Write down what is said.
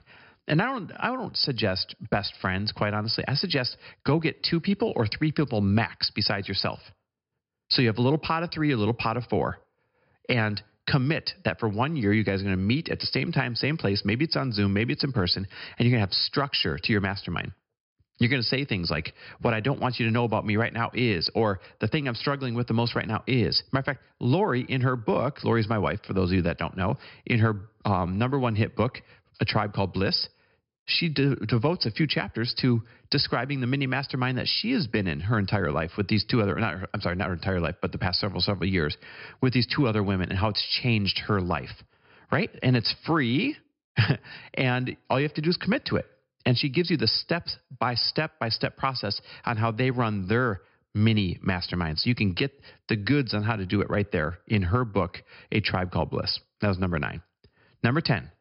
And I don't, I don't suggest best friends, quite honestly. I suggest go get two people or three people max besides yourself. So you have a little pot of three, a little pot of four, and commit that for one year, you guys are going to meet at the same time, same place. Maybe it's on Zoom, maybe it's in person, and you're going to have structure to your mastermind. You're going to say things like, what I don't want you to know about me right now is, or the thing I'm struggling with the most right now is. Matter of fact, Lori in her book, Lori's my wife, for those of you that don't know, in her um, number one hit book, A Tribe Called Bliss, she de- devotes a few chapters to describing the mini mastermind that she has been in her entire life with these two other, not her, I'm sorry, not her entire life, but the past several, several years with these two other women and how it's changed her life, right? And it's free. and all you have to do is commit to it and she gives you the steps by step by step process on how they run their mini masterminds you can get the goods on how to do it right there in her book a tribe called bliss that was number nine number 10